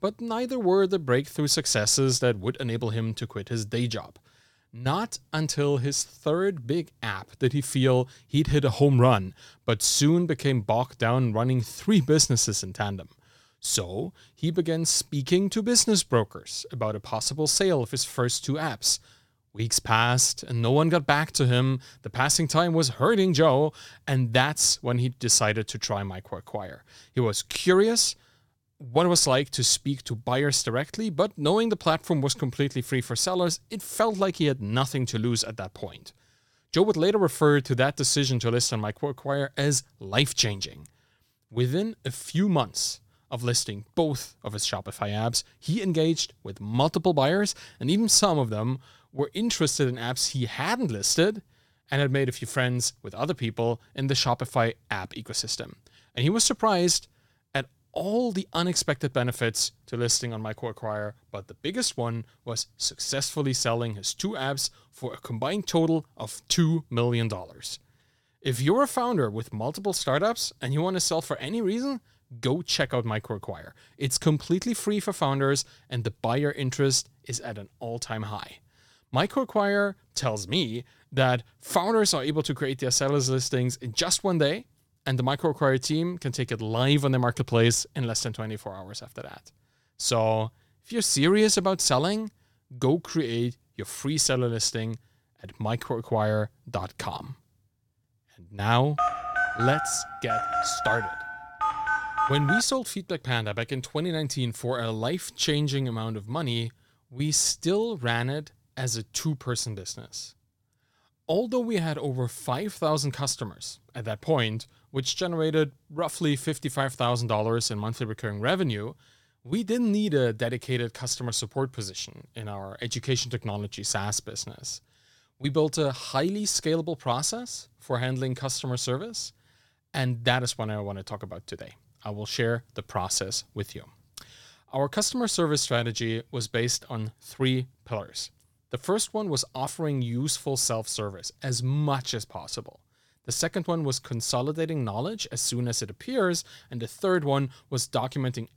neither were the breakthrough successes that would enable him to quit his day job not until his third big app did he feel he'd hit a home run but soon became bogged down running three businesses in tandem so he began speaking to business brokers about a possible sale of his first two apps Weeks passed and no one got back to him. The passing time was hurting Joe, and that's when he decided to try My Acquire. He was curious what it was like to speak to buyers directly, but knowing the platform was completely free for sellers, it felt like he had nothing to lose at that point. Joe would later refer to that decision to list on My Acquire as life changing. Within a few months of listing both of his Shopify apps, he engaged with multiple buyers, and even some of them were interested in apps he hadn't listed and had made a few friends with other people in the shopify app ecosystem and he was surprised at all the unexpected benefits to listing on microacquire but the biggest one was successfully selling his two apps for a combined total of $2 million if you're a founder with multiple startups and you want to sell for any reason go check out microacquire it's completely free for founders and the buyer interest is at an all-time high Microacquire tells me that founders are able to create their sellers listings in just one day and the microacquire team can take it live on the marketplace in less than 24 hours after that. So if you're serious about selling, go create your free seller listing at microacquire.com. And now let's get started. When we sold Feedback Panda back in 2019 for a life-changing amount of money, we still ran it. As a two person business. Although we had over 5,000 customers at that point, which generated roughly $55,000 in monthly recurring revenue, we didn't need a dedicated customer support position in our education technology SaaS business. We built a highly scalable process for handling customer service, and that is what I want to talk about today. I will share the process with you. Our customer service strategy was based on three pillars. The first one was offering useful self service as much as possible. The second one was consolidating knowledge as soon as it appears. And the third one was documenting